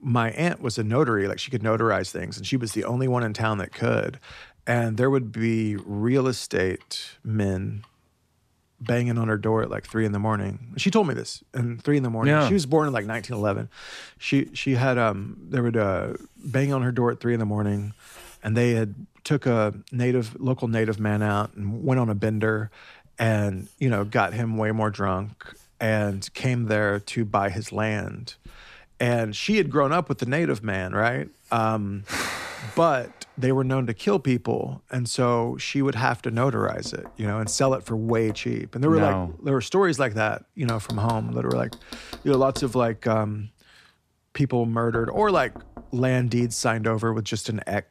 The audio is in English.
my aunt was a notary, like she could notarize things and she was the only one in town that could. And there would be real estate men banging on her door at like three in the morning. She told me this and three in the morning. Yeah. She was born in like nineteen eleven. She she had um they would uh bang on her door at three in the morning and they had took a native local native man out and went on a bender and, you know, got him way more drunk and came there to buy his land. And she had grown up with the native man, right? Um but they were known to kill people, and so she would have to notarize it, you know, and sell it for way cheap. And there were no. like there were stories like that, you know, from home that were like, you know, lots of like um, people murdered or like land deeds signed over with just an